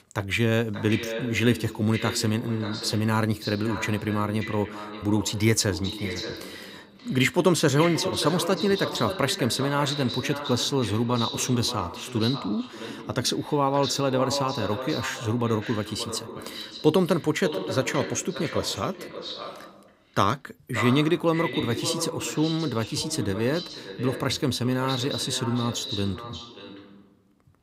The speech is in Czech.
takže byli, žili v těch komunitách semin, seminárních, které byly určeny primárně pro budoucí diecezní kněze. Když potom se řeholníci osamostatnili, tak třeba v pražském semináři ten počet klesl zhruba na 80 studentů a tak se uchovával celé 90. roky až zhruba do roku 2000. Potom ten počet začal postupně klesat tak, že někdy kolem roku 2008-2009 bylo v pražském semináři asi 17 studentů.